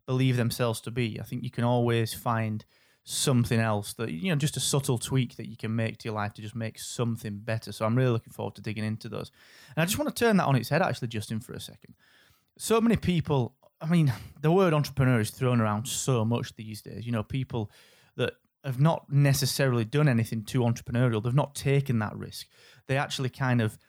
believe themselves to be i think you can always find something else that you know just a subtle tweak that you can make to your life to just make something better so i'm really looking forward to digging into those and i just want to turn that on its head actually just in for a second so many people i mean the word entrepreneur is thrown around so much these days you know people that have not necessarily done anything too entrepreneurial they've not taken that risk they actually kind of